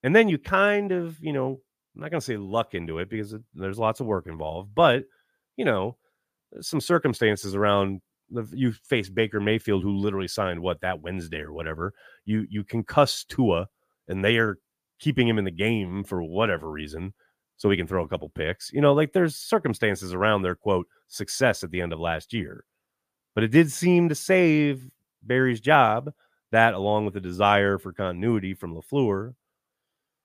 and then you kind of you know i'm not going to say luck into it because it, there's lots of work involved but you know some circumstances around you face Baker Mayfield, who literally signed what that Wednesday or whatever. You you concuss Tua, and they are keeping him in the game for whatever reason, so we can throw a couple picks. You know, like there's circumstances around their quote success at the end of last year, but it did seem to save Barry's job that, along with the desire for continuity from Lafleur.